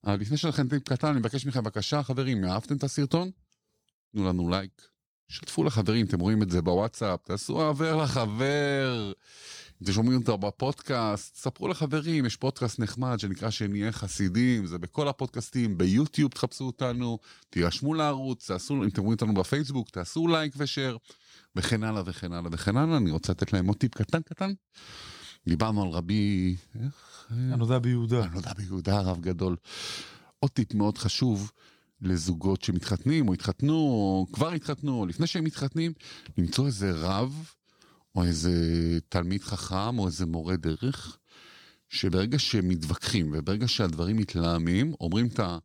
אבל לפני שאני אכן קטן אני מבקש מכם בבקשה חברים אהבתם את הסרטון תנו לנו לייק. שתפו לחברים אתם רואים את זה בוואטסאפ תעשו אהבה לחבר. אתם שומעים אותנו בפודקאסט ספרו לחברים יש פודקאסט נחמד שנקרא שנהיה חסידים זה בכל הפודקאסטים ביוטיוב תחפשו אותנו תירשמו לערוץ תעשו אם אתם רואים אותנו בפייסבוק תעשו לייק ושייר וכן הלאה וכן הלאה וכן הלאה אני רוצה לתת להם עוד טיפ קטן קטן. דיברנו על רבי, איך? אין... הנודע ביהודה. הנודע ביהודה, רב גדול. אותית מאוד חשוב לזוגות שמתחתנים, או התחתנו, או כבר התחתנו, או לפני שהם מתחתנים, נמצאו איזה רב, או איזה תלמיד חכם, או איזה מורה דרך, שברגע שמתווכחים, וברגע שהדברים מתלהמים, אומרים את